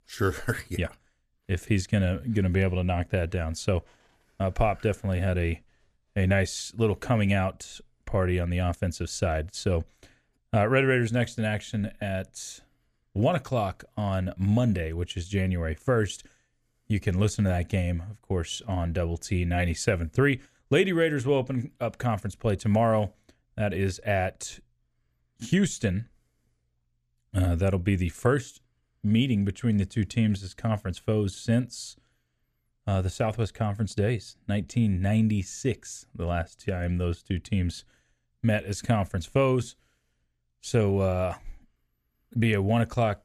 Sure. yeah. yeah, if he's gonna gonna be able to knock that down, so uh, Pop definitely had a a nice little coming out party on the offensive side. So, uh, Red Raiders next in action at one o'clock on Monday, which is January first. You can listen to that game, of course, on Double T ninety Lady Raiders will open up conference play tomorrow. That is at Houston. Uh, that'll be the first. Meeting between the two teams as conference foes since uh, the Southwest Conference days, 1996, the last time those two teams met as conference foes. So, uh, be a one o'clock